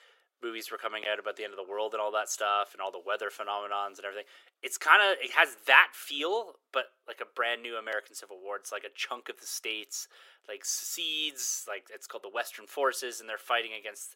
movies were coming out about the end of the world and all that stuff and all the weather phenomenons and everything it's kind of it has that feel but like a brand new american civil war it's like a chunk of the states like secedes like it's called the western forces and they're fighting against